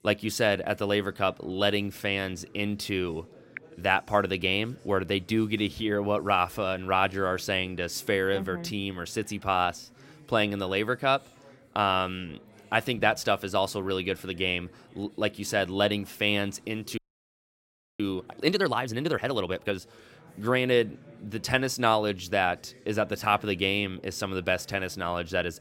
like you said, at the Labour Cup, letting fans into that part of the game where they do get to hear what Rafa and Roger are saying to Sferiv mm-hmm. or team or Sitsipas playing in the Labour Cup. Yeah. Um, I think that stuff is also really good for the game, L- like you said, letting fans into into their lives and into their head a little bit. Because, granted, the tennis knowledge that is at the top of the game is some of the best tennis knowledge that has